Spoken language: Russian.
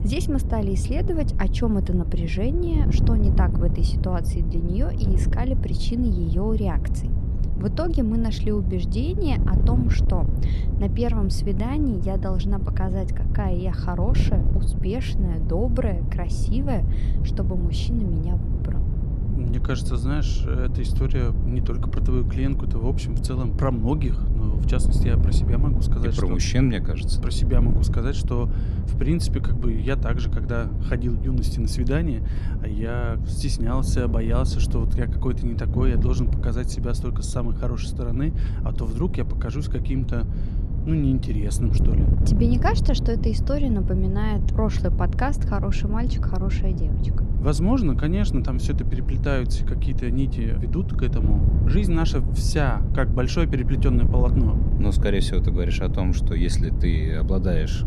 Здесь мы стали исследовать, о чем это напряжение, что не так в этой ситуации для нее, и искали причины ее реакции. В итоге мы нашли убеждение о том, что на первом свидании я должна показать, какая я хорошая, успешная, добрая, красивая, чтобы мужчина меня выбрал. Мне кажется, знаешь, эта история не только про твою клиентку, это в общем, в целом про многих, но в частности я про себя могу сказать. И про что, мужчин, мне кажется. Про себя могу сказать, что в принципе, как бы я также, когда ходил в юности на свидание, я стеснялся, боялся, что вот я какой-то не такой, я должен показать себя только с самой хорошей стороны, а то вдруг я покажусь каким-то ну, неинтересным, что ли. Тебе не кажется, что эта история напоминает прошлый подкаст «Хороший мальчик, хорошая девочка»? Возможно, конечно, там все это переплетаются, какие-то нити ведут к этому. Жизнь наша вся, как большое переплетенное полотно. Но, скорее всего, ты говоришь о том, что если ты